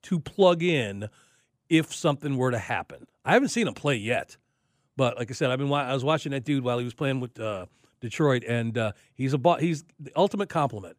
to plug in if something were to happen. I haven't seen him play yet, but like I said, I've been wa- I was watching that dude while he was playing with uh Detroit, and uh, he's a bo- he's the ultimate